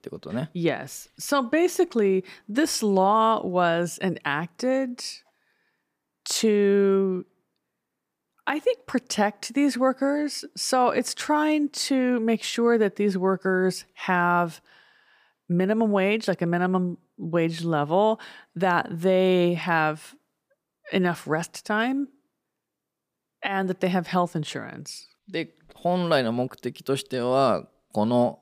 Yes. So basically, this law was enacted to, I think, protect these workers. So it's trying to make sure that these workers have minimum wage, like a minimum wage level, that they have enough rest time. で本来の目的としてはこの